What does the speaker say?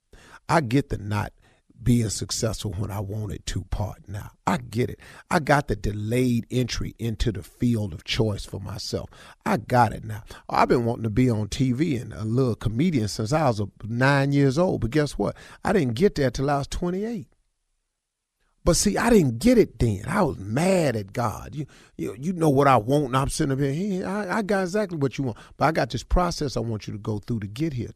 I get the not being successful when I wanted to part now. I get it. I got the delayed entry into the field of choice for myself. I got it now. I've been wanting to be on TV and a little comedian since I was nine years old. But guess what? I didn't get there till I was twenty-eight. But see, I didn't get it then. I was mad at God. You, you, you know what I want, and I'm sitting up here. I, I got exactly what you want. But I got this process I want you to go through to get here